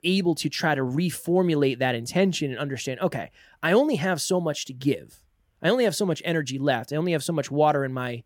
able to try to reformulate that intention and understand okay i only have so much to give i only have so much energy left i only have so much water in my,